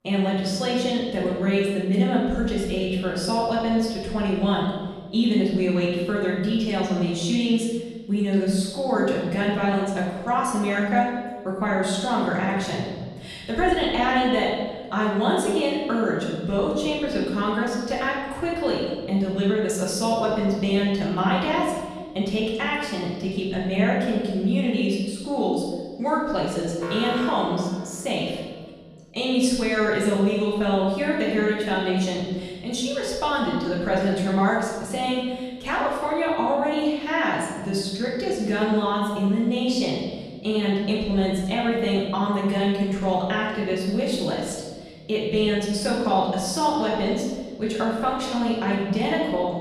and legislation that would raise the minimum purchase age for assault weapons to 21. Even as we await further details on these shootings, we know the scourge of gun violence across America requires stronger action. The president added that I once again urge both chambers of Congress to act quickly and deliver this assault weapons ban to my desk and take action to keep American communities, schools, workplaces, and homes safe. Amy Swearer is a legal fellow here at the Heritage Foundation, and she responded to the president's remarks saying California already has the strictest gun laws in the nation and implements everything on the gun control activist wish list. It bans so-called assault weapons which are functionally identical